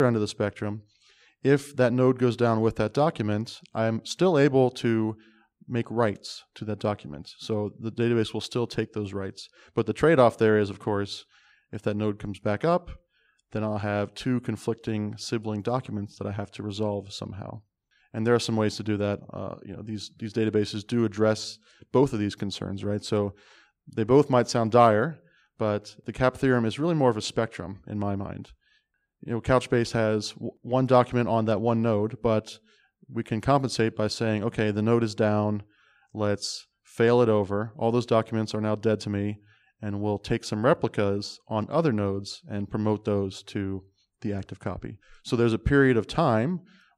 end of the spectrum, if that node goes down with that document, I'm still able to. Make rights to that document, so the database will still take those rights. but the trade off there is, of course, if that node comes back up, then I'll have two conflicting sibling documents that I have to resolve somehow, and there are some ways to do that uh you know these these databases do address both of these concerns, right so they both might sound dire, but the cap theorem is really more of a spectrum in my mind. You know couchbase has w- one document on that one node, but we can compensate by saying, okay, the node is down, let's fail it over. All those documents are now dead to me, and we'll take some replicas on other nodes and promote those to the active copy. So there's a period of time